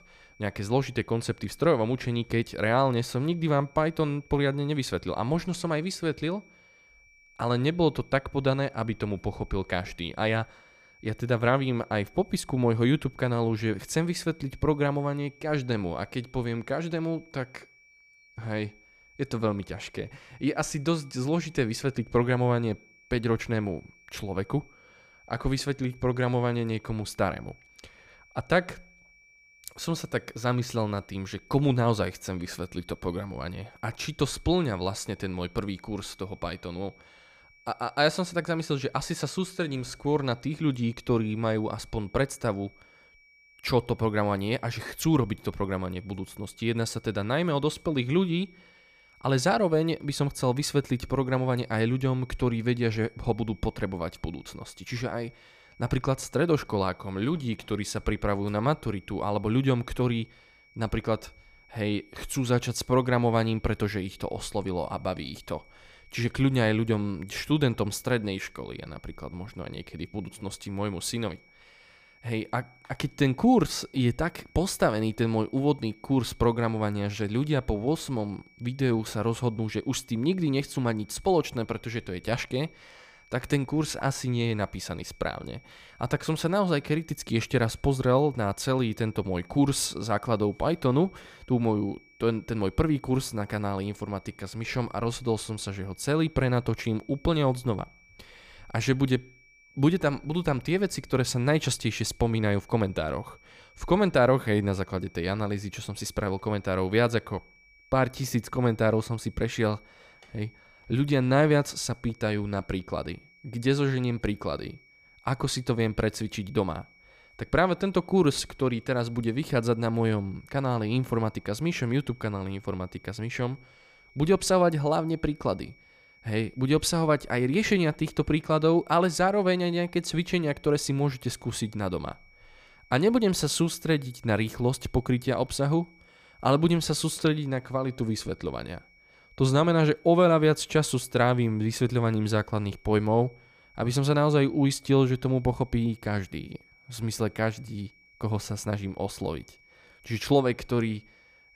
nejaké zložité koncepty v strojovom učení, keď reálne som nikdy vám Python poriadne nevysvetlil. A možno som aj vysvetlil, ale nebolo to tak podané, aby tomu pochopil každý. A ja ja teda vravím aj v popisku môjho YouTube kanálu, že chcem vysvetliť programovanie každému a keď poviem každému, tak hej, je to veľmi ťažké. Je asi dosť zložité vysvetliť programovanie 5 ročnému človeku, ako vysvetliť programovanie niekomu starému. A tak som sa tak zamyslel nad tým, že komu naozaj chcem vysvetliť to programovanie a či to splňa vlastne ten môj prvý kurz toho Pythonu, a, a ja som sa tak zamyslel, že asi sa sústredím skôr na tých ľudí, ktorí majú aspoň predstavu, čo to programovanie je a že chcú robiť to programovanie v budúcnosti. Jedná sa teda najmä o dospelých ľudí, ale zároveň by som chcel vysvetliť programovanie aj ľuďom, ktorí vedia, že ho budú potrebovať v budúcnosti. Čiže aj napríklad stredoškolákom, ľudí, ktorí sa pripravujú na maturitu alebo ľuďom, ktorí napríklad hej chcú začať s programovaním, pretože ich to oslovilo a baví ich to. Čiže kľudne aj ľuďom, študentom strednej školy a napríklad možno aj niekedy v budúcnosti môjmu synovi. Hej, a, a keď ten kurs je tak postavený, ten môj úvodný kurs programovania, že ľudia po 8. videu sa rozhodnú, že už s tým nikdy nechcú mať nič spoločné, pretože to je ťažké, tak ten kurs asi nie je napísaný správne. A tak som sa naozaj kriticky ešte raz pozrel na celý tento môj kurs základov Pythonu, tú moju to je ten môj prvý kurz na kanáli Informatika s Myšom a rozhodol som sa, že ho celý prenatočím úplne od znova. A že bude, bude tam, budú tam tie veci, ktoré sa najčastejšie spomínajú v komentároch. V komentároch, hej na základe tej analýzy, čo som si spravil komentárov, viac ako pár tisíc komentárov som si prešiel, hej, ľudia najviac sa pýtajú na príklady. Kde zoženiem príklady? Ako si to viem precvičiť doma? tak práve tento kurz, ktorý teraz bude vychádzať na mojom kanále Informatika s Myšom, YouTube kanále Informatika s Myšom, bude obsahovať hlavne príklady. Hej, bude obsahovať aj riešenia týchto príkladov, ale zároveň aj nejaké cvičenia, ktoré si môžete skúsiť na doma. A nebudem sa sústrediť na rýchlosť pokrytia obsahu, ale budem sa sústrediť na kvalitu vysvetľovania. To znamená, že oveľa viac času strávim vysvetľovaním základných pojmov, aby som sa naozaj uistil, že tomu pochopí každý v zmysle každý, koho sa snažím osloviť. Čiže človek, ktorý